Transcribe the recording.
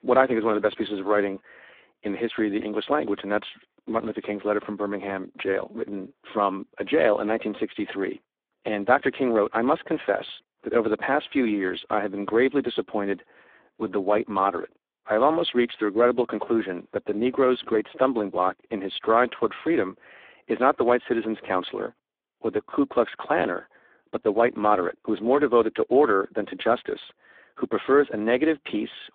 what I think is one of the best pieces of writing in the history of the English language, and that's Martin Luther King's letter from Birmingham Jail, written from a jail in 1963. And Dr. King wrote, "I must confess that over the past few years, I have been gravely disappointed with the white moderate. I have almost reached the regrettable conclusion that the Negro's great stumbling block in his stride toward freedom is not the white citizen's counselor or the Ku Klux Klaner, but the white moderate who is more devoted to order than to justice." who prefers a negative peace